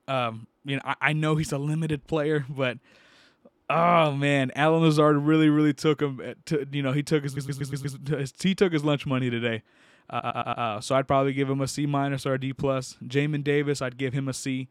um, you know, I, I know he's a limited player, but oh man, Alan Lazard really, really took him, to, you know, he took his, his, he took his lunch money today, uh, so I'd probably give him a C minus or a D plus. Jamin Davis, I'd give him a C. Uh,